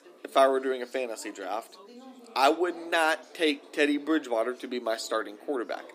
if I were doing a fantasy draft, I would not take Teddy Bridgewater to be my starting quarterback.